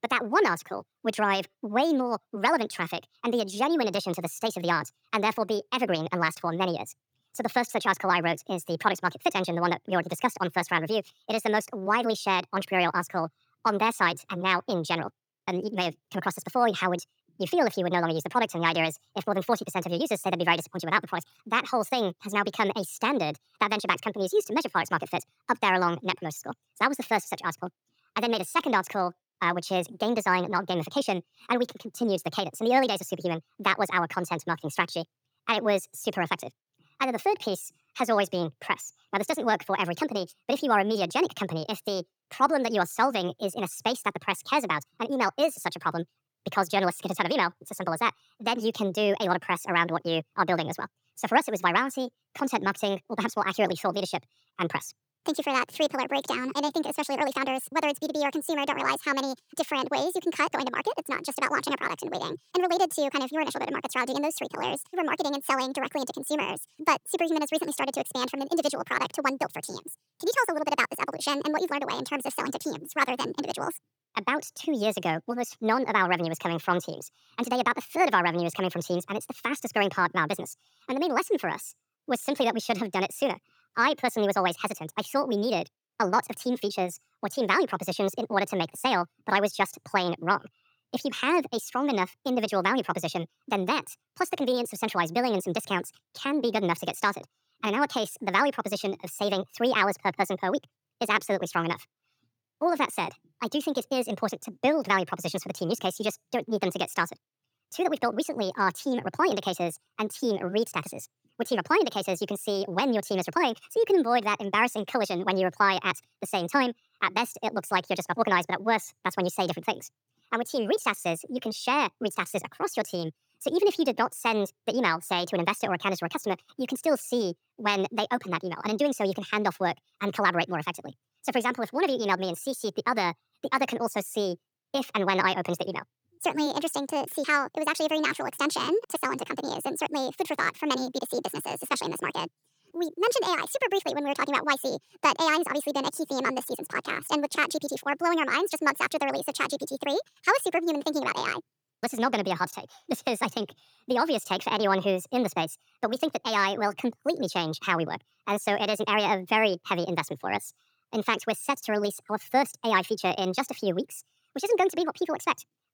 but that one article would drive way more? Relevant traffic and be a genuine addition to the state of the art, and therefore be evergreen and last for many years. So, the first search article I wrote is the Product Market Fit Engine, the one that we already discussed on First Round Review. It is the most widely shared entrepreneurial article on their site and now in general. And you may have come across this before how would you feel if you would no longer use the product? And the idea is. If more than 40% of your users say they'd be very disappointed without the product, that whole thing has now become a standard that venture backed companies use to measure products market fit up there along net promoter score. So that was the first such article. I then made a second article, uh, which is Game Design, Not Gamification. And we continued the cadence. In the early days of Superhuman, that was our content marketing strategy, and it was super effective either the third piece has always been press now this doesn't work for every company but if you are a mediagenic company if the problem that you are solving is in a space that the press cares about and email is such a problem because journalists get a ton of email it's as simple as that then you can do a lot of press around what you are building as well so for us it was virality content marketing or perhaps more accurately thought leadership and press thank you for that three pillar breakdown and i think especially early founders whether it's b2b or consumer don't realize how many different ways you can cut going to market it's not just about launching a product and waiting and related to kind of your initial go to market strategy and those three pillars you were marketing and selling directly into consumers but superhuman has recently started to expand from an individual product to one built for teams can you tell us a little bit about this evolution and what you've learned away in terms of selling to teams rather than individuals? About two years ago, almost none of our revenue was coming from teams. And today, about a third of our revenue is coming from teams, and it's the fastest growing part of our business. And the main lesson for us was simply that we should have done it sooner. I personally was always hesitant. I thought we needed a lot of team features or team value propositions in order to make the sale but i was just plain wrong if you have a strong enough individual value proposition then that plus the convenience of centralized billing and some discounts can be good enough to get started and in our case the value proposition of saving 3 hours per person per week is absolutely strong enough all of that said I do think it is important to build value propositions for the team use case. You just don't need them to get started. Two that we've built recently are team reply indicators and team read statuses. With team reply indicators, you can see when your team is replying, so you can avoid that embarrassing collision when you reply at the same time. At best, it looks like you're just about organized, but at worst, that's when you say different things. And with team read statuses, you can share read statuses across your team. So even if you did not send the email, say, to an investor or a candidate or a customer, you can still see when they open that email. And in doing so, you can hand off work and collaborate more effectively. So, for example, if one of you emailed me and CC'd the other, the other can also see if and when I opened the email certainly interesting to see how it was actually a very natural extension to sell into companies and certainly food for thought for many b2c businesses especially in this market we mentioned ai super briefly when we were talking about yc but ai has obviously been a key theme on this season's podcast and with chat gpt 4 blowing our minds just months after the release of chat gpt 3 how is superhuman thinking about ai this is not going to be a hot take this is i think the obvious take for anyone who's in the space, but we think that AI will completely change how we work. And so it is an area of very heavy investment for us. In fact, we're set to release our first AI feature in just a few weeks, which isn't going to be what people expect.